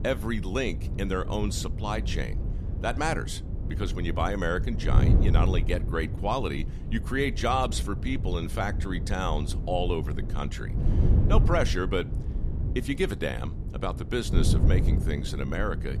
every link in their own supply chain. That matters because when you buy American Giant, you not only get great quality, you create jobs for people in factory towns all over the country. No pressure, but if you give a damn about the business of making things in America,